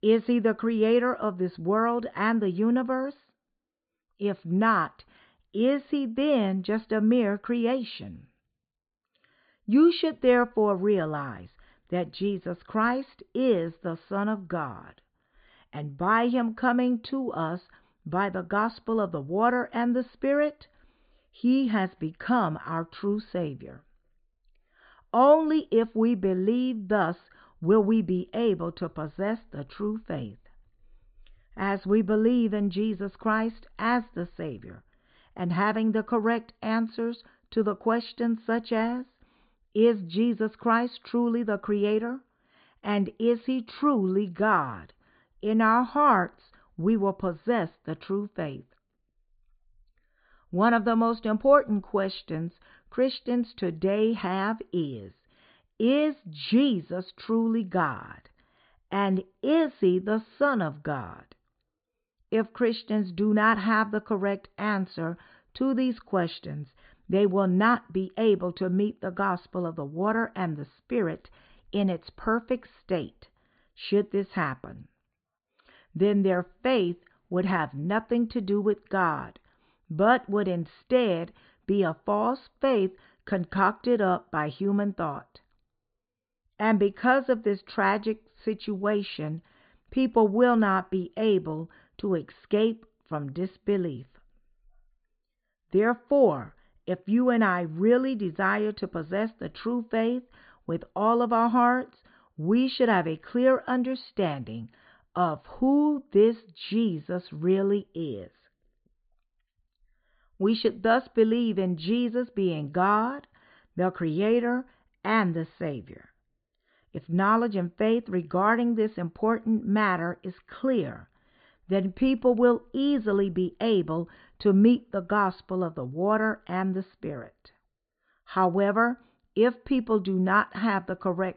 Is he the creator of this world and the universe? If not, is he then just a mere creation? You should therefore realize that Jesus Christ is the Son of God, and by him coming to us by the gospel of the water and the Spirit, he has become our true Savior. Only if we believe thus will we be able to possess the true faith. As we believe in Jesus Christ as the Savior and having the correct answers to the questions such as, Is Jesus Christ truly the Creator? And is He truly God? In our hearts, we will possess the true faith. One of the most important questions Christians today have is Is Jesus truly God? And is he the Son of God? If Christians do not have the correct answer to these questions, they will not be able to meet the gospel of the water and the Spirit in its perfect state. Should this happen, then their faith would have nothing to do with God. But would instead be a false faith concocted up by human thought. And because of this tragic situation, people will not be able to escape from disbelief. Therefore, if you and I really desire to possess the true faith with all of our hearts, we should have a clear understanding of who this Jesus really is. We should thus believe in Jesus being God, the Creator, and the Savior. If knowledge and faith regarding this important matter is clear, then people will easily be able to meet the gospel of the water and the Spirit. However, if people do not have the